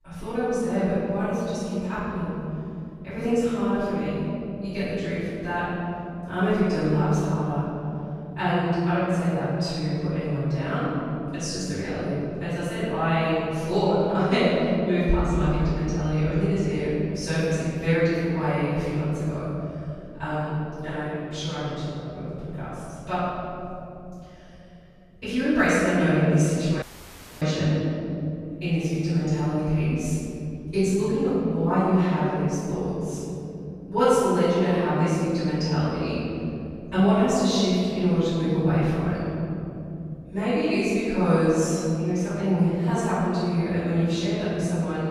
I thought I was there, but why does it just keep happening? Everything's harder for me. You get the drift that I'm a victim, life's harder. And I don't say that to put anyone down, it's just the reality. As I said, I thought I had moved past my victim mentality only to see it surface in a very different way a few months ago. Um, and I'm sure I mentioned that in one of the podcasts. But if you embrace the unknown in this situation, in this victim mentality piece it's looking at why you have these thoughts what's led you to have this victim mentality and what has to shift in order to move away from it maybe it is because you know something has happened to you and when you've shared that with someone